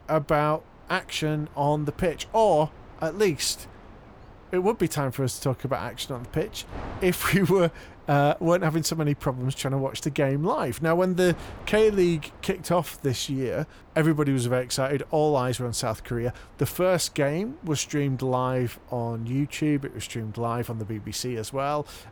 about action on the pitch, or at least it would be time for us to talk about action on the pitch if we were uh, weren't having so many problems trying to watch the game live now when the k league kicked off this year everybody was very excited all eyes were on south korea the first game was streamed live on youtube it was streamed live on the bbc as well